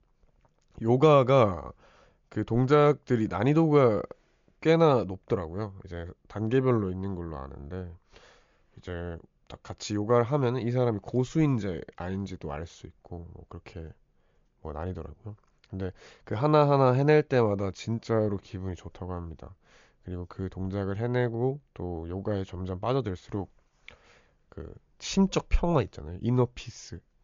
요가가 그 동작들이 난이도가 꽤나 높더라고요. 이제 단계별로 있는 걸로 아는데, 이제 딱 같이 요가를 하면 이 사람이 고수인지 아닌지도 알수 있고, 뭐 그렇게 뭐 아니더라고요. 근데 그 하나하나 해낼 때마다 진짜로 기분이 좋다고 합니다. 그리고 그 동작을 해내고 또 요가에 점점 빠져들수록 그 심적 평화 있잖아요. 이너 피스.